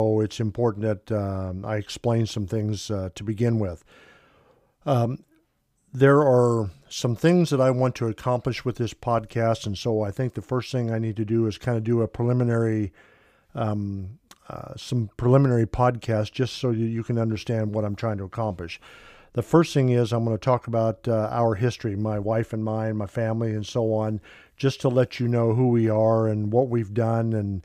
it's important that um, I explain some things uh, to begin with um there are some things that i want to accomplish with this podcast and so i think the first thing i need to do is kind of do a preliminary um, uh, some preliminary podcast just so you can understand what i'm trying to accomplish the first thing is i'm going to talk about uh, our history my wife and mine my family and so on just to let you know who we are and what we've done and